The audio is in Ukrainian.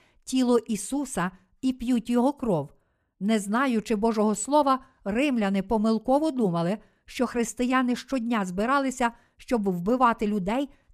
тіло Ісуса і п'ють його кров. Не знаючи Божого Слова, римляни помилково думали, що християни щодня збиралися, щоб вбивати людей